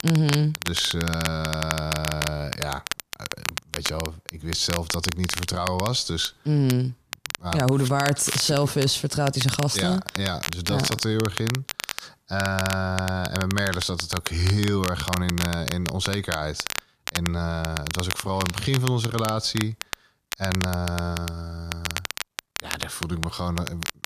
Dus uh, ja. Weet je wel, ik wist zelf dat ik niet te vertrouwen was, dus... Mm. Uh, ja, hoe de waard zelf is, vertrouwt hij zijn gasten. Ja, ja. dus dat ja. zat er heel erg in. Uh, en met Merle zat het ook heel erg gewoon in, uh, in onzekerheid. In, uh, het was ook vooral in het begin van onze relatie. En uh, ja, daar voelde ik me gewoon...